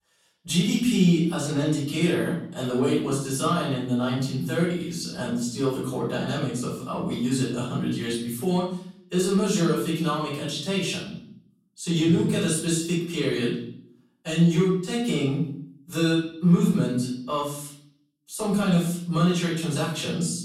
GDP as an indicator and the way it was designed in the 1930s, and still the core dynamics of how we use it 100 years before, is a measure of economic agitation. So you mm-hmm. look at a specific period and you're taking the movement of some kind of monetary transactions